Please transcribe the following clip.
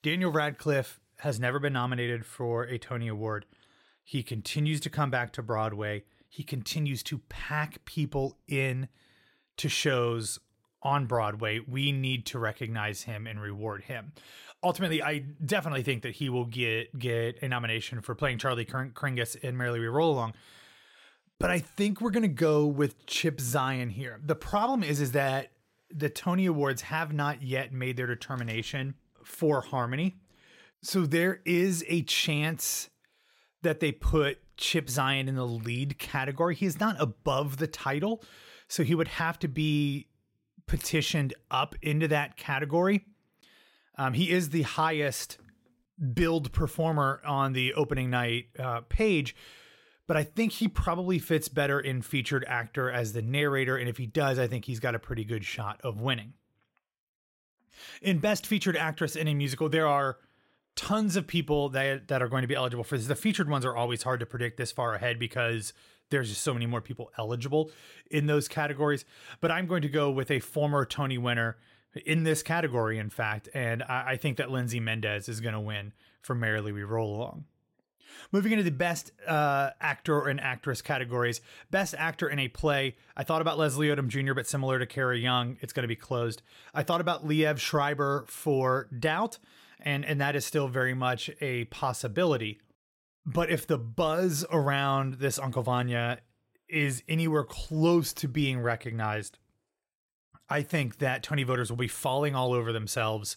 Daniel Radcliffe has never been nominated for a Tony Award. He continues to come back to Broadway. He continues to pack people in to shows on Broadway. We need to recognize him and reward him. Ultimately, I definitely think that he will get, get a nomination for playing Charlie Kringus in Merrily We Roll Along. But I think we're going to go with Chip Zion here. The problem is, is that the Tony Awards have not yet made their determination for Harmony. So there is a chance that they put chip zion in the lead category he's not above the title so he would have to be petitioned up into that category um, he is the highest build performer on the opening night uh, page but i think he probably fits better in featured actor as the narrator and if he does i think he's got a pretty good shot of winning in best featured actress in a musical there are Tons of people that that are going to be eligible for this. The featured ones are always hard to predict this far ahead because there's just so many more people eligible in those categories. But I'm going to go with a former Tony winner in this category. In fact, and I, I think that Lindsay Mendez is going to win for Merrily We Roll Along. Moving into the best uh, actor and actress categories, best actor in a play. I thought about Leslie Odom Jr., but similar to Kara Young, it's going to be closed. I thought about Liev Schreiber for Doubt. And, and that is still very much a possibility. But if the buzz around this Uncle Vanya is anywhere close to being recognized, I think that Tony voters will be falling all over themselves